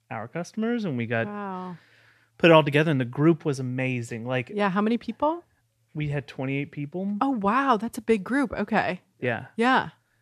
our customers and we got wow. put it all together and the group was amazing like yeah how many people we had 28 people oh wow that's a big group okay yeah yeah